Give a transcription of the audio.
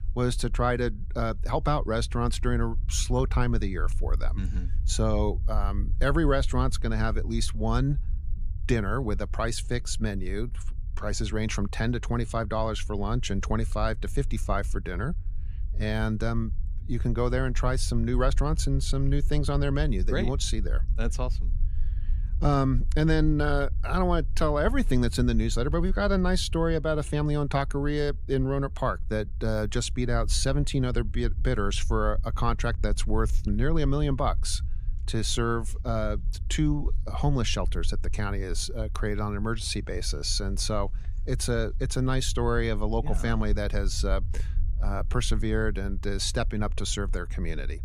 was to try to uh, help out restaurants during a slow time of the year for them mm-hmm. so um, every restaurant's going to have at least one dinner with a price fix menu prices range from 10 to 25 dollars for lunch and 25 to 55 for dinner and um, you can go there and try some new restaurants and some new things on their menu that Great. you won't see there that's awesome um, and then uh, I don't want to tell everything that's in the newsletter, but we've got a nice story about a family owned taqueria in Roanoke Park that uh, just beat out 17 other bidders for a contract that's worth nearly a million bucks to serve uh, two homeless shelters that the county has uh, created on an emergency basis. And so it's a, it's a nice story of a local yeah. family that has. Uh, uh, persevered and is stepping up to serve their community.